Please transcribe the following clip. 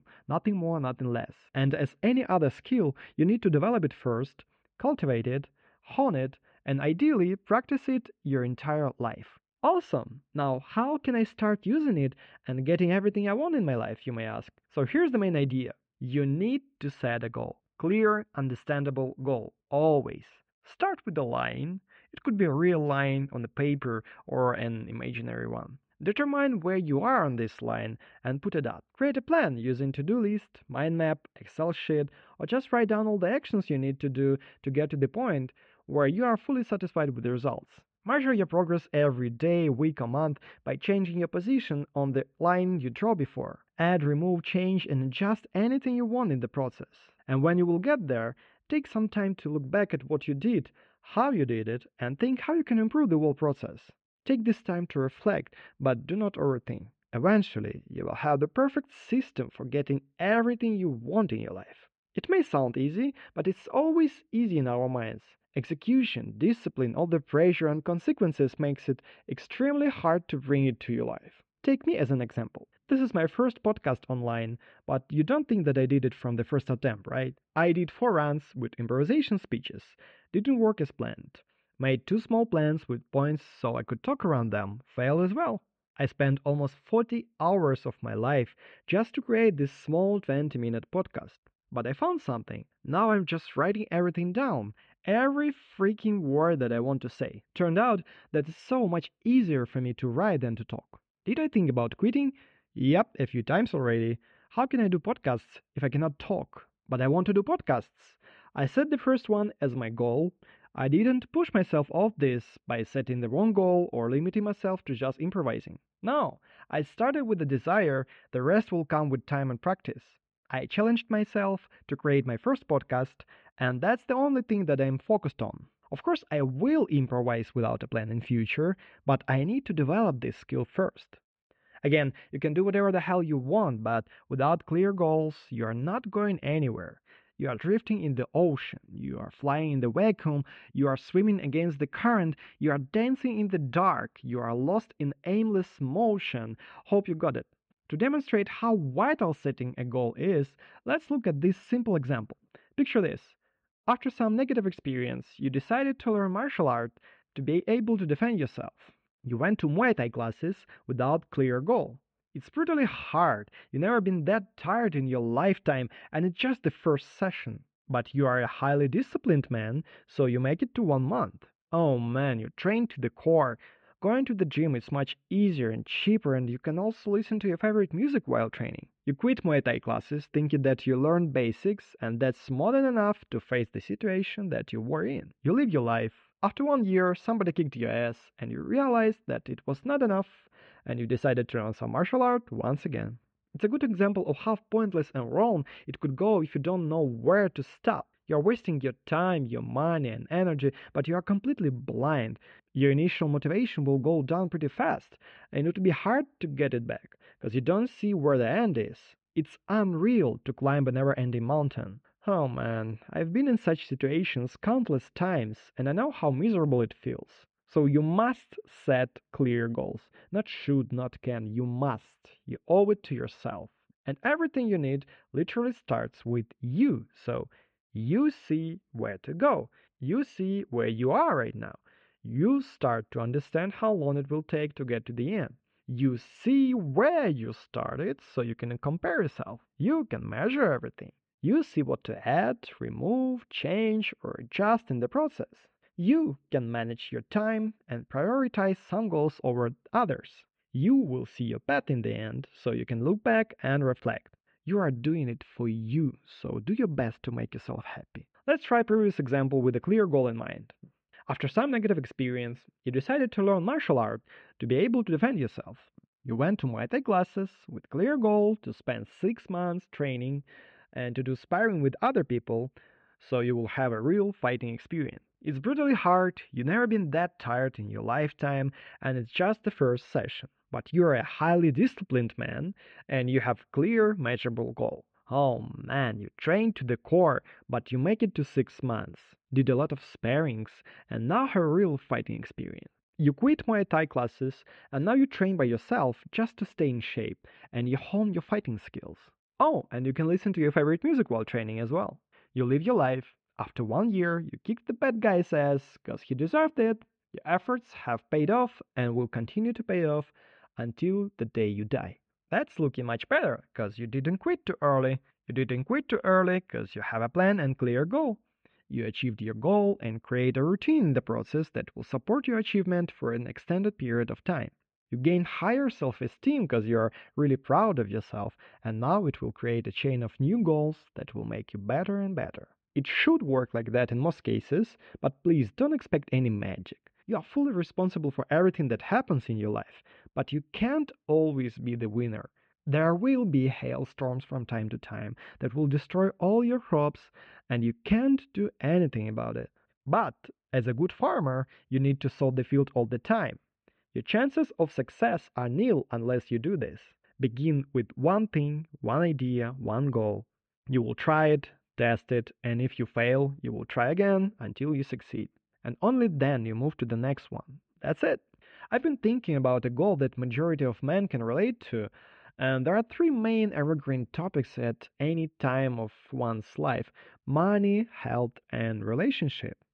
nothing more, nothing less. And as any other skill, you need to develop it first, cultivate it, hone it, and ideally practice it your entire life. Awesome! Now, how can I start using it and getting everything I want in my life, you may ask? So, here's the main idea you need to set a goal, clear, understandable goal, always. Start with a line. It could be a real line on the paper or an imaginary one. Determine where you are on this line and put a dot. Create a plan using to-do list, mind map, Excel sheet, or just write down all the actions you need to do to get to the point where you are fully satisfied with the results. Measure your progress every day, week, or month by changing your position on the line you draw before add remove change and adjust anything you want in the process and when you will get there take some time to look back at what you did how you did it and think how you can improve the whole process take this time to reflect but do not overthink eventually you will have the perfect system for getting everything you want in your life it may sound easy but it's always easy in our minds execution discipline all the pressure and consequences makes it extremely hard to bring it to your life take me as an example this is my first podcast online but you don't think that i did it from the first attempt right i did four runs with improvisation speeches didn't work as planned made two small plans with points so i could talk around them failed as well i spent almost 40 hours of my life just to create this small 20 minute podcast but i found something now i'm just writing everything down every freaking word that i want to say turned out that it's so much easier for me to write than to talk did I think about quitting? Yep, a few times already. How can I do podcasts if I cannot talk? But I want to do podcasts. I set the first one as my goal. I didn't push myself off this by setting the wrong goal or limiting myself to just improvising. No, I started with the desire, the rest will come with time and practice. I challenged myself to create my first podcast, and that's the only thing that I'm focused on of course i will improvise without a plan in future but i need to develop this skill first again you can do whatever the hell you want but without clear goals you are not going anywhere you are drifting in the ocean you are flying in the vacuum you are swimming against the current you are dancing in the dark you are lost in aimless motion hope you got it to demonstrate how vital setting a goal is let's look at this simple example picture this after some negative experience, you decided to learn martial art to be able to defend yourself. You went to Muay Thai classes without clear goal. It's brutally hard. You've never been that tired in your lifetime, and it's just the first session. But you are a highly disciplined man, so you make it to one month. Oh man, you trained to the core. Going to the gym is much easier and cheaper, and you can also listen to your favorite music while training. You quit Muay Thai classes thinking that you learned basics and that's more than enough to face the situation that you were in. You live your life. After one year, somebody kicked your ass and you realized that it was not enough and you decided to learn some martial art once again. It's a good example of how pointless and wrong it could go if you don't know where to stop you're wasting your time your money and energy but you are completely blind your initial motivation will go down pretty fast and it'll be hard to get it back because you don't see where the end is it's unreal to climb a never ending mountain oh man i've been in such situations countless times and i know how miserable it feels so you must set clear goals not should not can you must you owe it to yourself and everything you need literally starts with you so you see where to go. You see where you are right now. You start to understand how long it will take to get to the end. You see where you started so you can compare yourself. You can measure everything. You see what to add, remove, change, or adjust in the process. You can manage your time and prioritize some goals over others. You will see your path in the end so you can look back and reflect. You are doing it for you, so do your best to make yourself happy. Let's try previous example with a clear goal in mind. After some negative experience, you decided to learn martial art to be able to defend yourself. You went to Muay Thai classes with clear goal to spend six months training, and to do sparring with other people, so you will have a real fighting experience. It's brutally hard. You've never been that tired in your lifetime, and it's just the first session but you are a highly disciplined man and you have clear measurable goal oh man you train to the core but you make it to 6 months did a lot of sparings and now have real fighting experience you quit muay thai classes and now you train by yourself just to stay in shape and you hone your fighting skills oh and you can listen to your favorite music while training as well you live your life after one year you kick the bad guy's ass cause he deserved it your efforts have paid off and will continue to pay off until the day you die. That's looking much better because you didn't quit too early. You didn't quit too early because you have a plan and clear goal. You achieved your goal and create a routine in the process that will support your achievement for an extended period of time. You gain higher self esteem because you are really proud of yourself, and now it will create a chain of new goals that will make you better and better. It should work like that in most cases, but please don't expect any magic. You are fully responsible for everything that happens in your life, but you can't always be the winner. There will be hailstorms from time to time that will destroy all your crops, and you can't do anything about it. But as a good farmer, you need to sow the field all the time. Your chances of success are nil unless you do this. Begin with one thing, one idea, one goal. You will try it, test it, and if you fail, you will try again until you succeed and only then you move to the next one that's it i've been thinking about a goal that majority of men can relate to and there are three main evergreen topics at any time of one's life money health and relationship